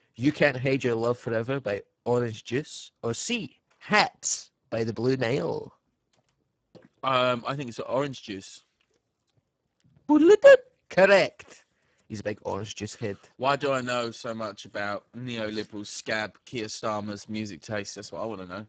You Can't Hide Your Love Forever by Orange Juice. Or C. Hats by the Blue Nile. Um, I think it's an Orange Juice. Correct. He's a big orange just head. Why do I know so much about neoliberal scab Keir Starmer's music taste? That's what I want to know.